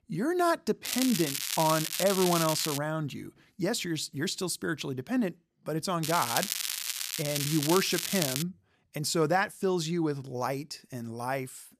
you're not dependent on everyone else around you. yes, you're, you're still spiritually dependent, but it's on god, and you worship him. and so that fills you with light and life